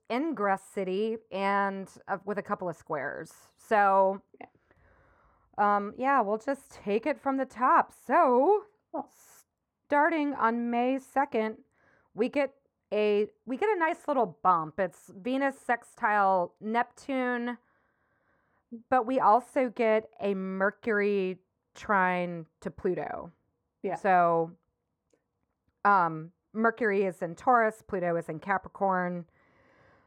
ingress city and uh, with a couple of squares. So yeah. um yeah, we'll just take it from the top. So well. starting on May 2nd, we get a we get a nice little bump. It's Venus sextile Neptune, but we also get a Mercury trine to Pluto. Yeah. So um Mercury is in Taurus, Pluto is in Capricorn,